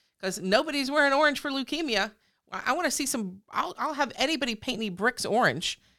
nobody's wearing orange for leukemia. i, I want to see some, I'll, I'll have anybody paint me any bricks orange.